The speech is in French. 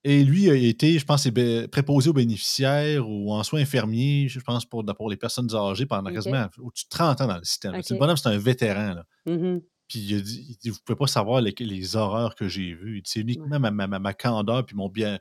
Et lui a été, je pense, préposé aux bénéficiaires ou en soins infirmiers, je pense, pour, pour les personnes âgées pendant okay. quasiment au-dessus de 30 ans dans le système. Okay. Le bonhomme, c'est un vétéran. Là. Mm-hmm. Puis il a dit Vous ne pouvez pas savoir les, les horreurs que j'ai vues. C'est uniquement mm-hmm. ma, ma, ma candeur et mon bien.